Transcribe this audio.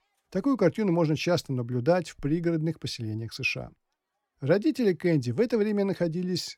Такую картину можно часто наблюдать в пригородных поселениях США. Родители Кэнди в это время